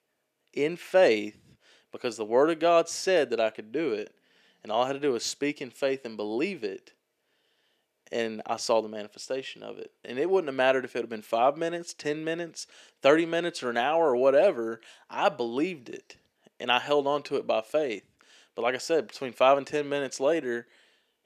in faith, because the word of God said that I could do it. And all I had to do was speak in faith and believe it, and I saw the manifestation of it. And it wouldn't have mattered if it had been five minutes, ten minutes, thirty minutes, or an hour, or whatever. I believed it, and I held on to it by faith. But like I said, between five and ten minutes later,